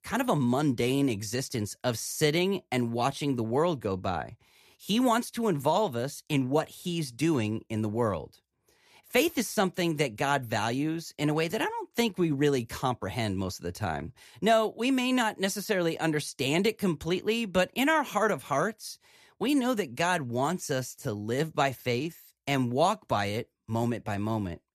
kind of a mundane existence of sitting and watching the world go by. He wants to involve us in what he's doing in the world. Faith is something that God values in a way that I don't think we really comprehend most of the time. No, we may not necessarily understand it completely, but in our heart of hearts, we know that God wants us to live by faith and walk by it moment by moment.